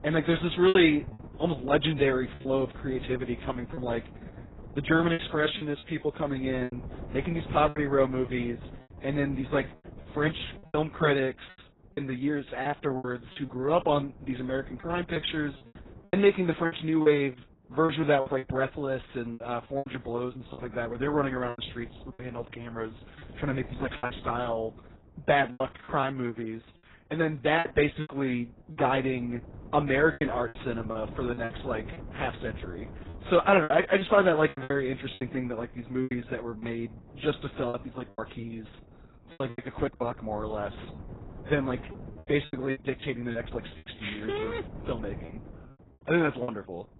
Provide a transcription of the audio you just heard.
and like there's this really almost legendary flow of creativity coming from like the German expressionist people coming in making these poverty row movies and then these like French film critics in the years afterwards who grew up on these American crime pictures then making the French new wave Version of that with like Breathless and uh, 400 Blows and stuff like that, where they're running around the streets with the handheld cameras trying to make these like high style bad luck crime movies. And then that basically guiding American art cinema for the next like half century. So I don't know. I, I just find that like a very interesting thing that like these movies that were made just to fill out these like marquees to like make a quick buck more or less, then like basically dictating the next like 60 years of filmmaking. I think that's wonderful